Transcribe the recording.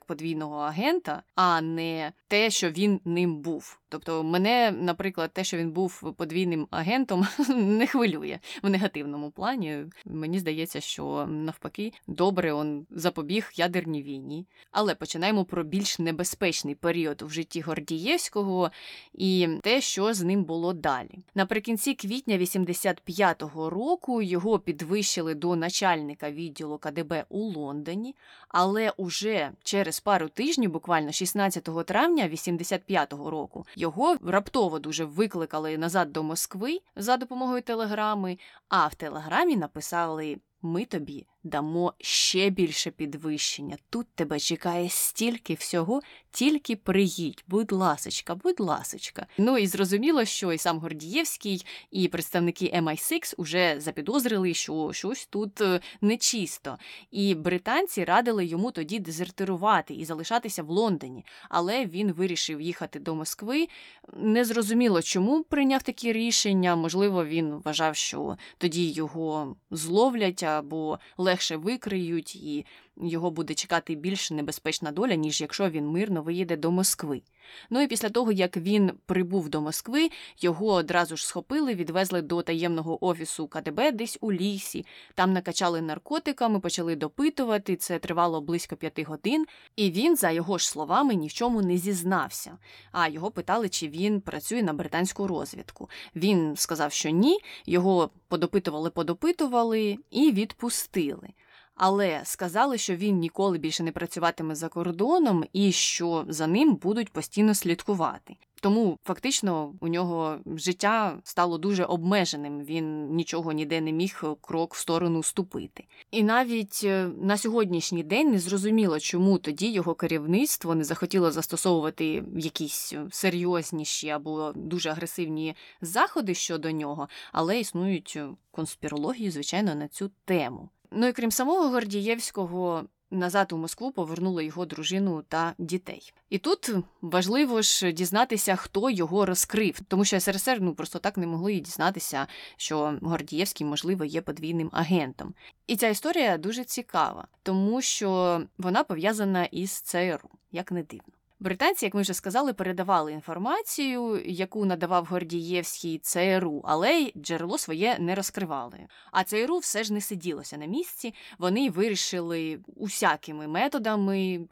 подвійного агента, а не те, що він ним був. Тобто, мене, наприклад, те, що він був. Подвійним агентом не хвилює в негативному плані. Мені здається, що навпаки, добре він запобіг ядерній війні. Але починаємо про більш небезпечний період в житті Гордієвського і те, що з ним було далі. Наприкінці квітня 85-го року його підвищили до начальника відділу КДБ у Лондоні, але уже через пару тижнів, буквально 16 травня 85-го року, його раптово дуже викликали назад. До Москви за допомогою телеграми, а в телеграмі написали Ми тобі. Дамо ще більше підвищення. Тут тебе чекає стільки всього, тільки приїдь, будь ласочка, будь ласочка. Ну і зрозуміло, що і сам Гордієвський, і представники MI6 вже запідозрили, що щось тут нечисто. І британці радили йому тоді дезертирувати і залишатися в Лондоні. Але він вирішив їхати до Москви. Не зрозуміло, чому прийняв такі рішення. Можливо, він вважав, що тоді його зловлять або Легше викриють і його буде чекати більше небезпечна доля, ніж якщо він мирно виїде до Москви. Ну і після того, як він прибув до Москви, його одразу ж схопили, відвезли до таємного офісу КДБ десь у лісі, там накачали наркотиками, почали допитувати, це тривало близько п'яти годин, і він, за його ж словами, чому не зізнався, а його питали, чи він працює на британську розвідку. Він сказав, що ні, його подопитували, подопитували і відпустили. Але сказали, що він ніколи більше не працюватиме за кордоном і що за ним будуть постійно слідкувати. Тому фактично у нього життя стало дуже обмеженим. Він нічого ніде не міг крок в сторону вступити. І навіть на сьогоднішній день не зрозуміло, чому тоді його керівництво не захотіло застосовувати якісь серйозніші або дуже агресивні заходи щодо нього. Але існують конспірології, звичайно, на цю тему. Ну і крім самого Гордієвського назад у Москву повернули його дружину та дітей, і тут важливо ж дізнатися, хто його розкрив, тому що СРСР ну просто так не могли і дізнатися, що Гордієвський можливо є подвійним агентом. І ця історія дуже цікава, тому що вона пов'язана із церу, як не дивно. Британці, як ми вже сказали, передавали інформацію, яку надавав Гордієвський ЦРУ, але й джерело своє не розкривали. А ЦРУ все ж не сиділося на місці. Вони вирішили усякими методами,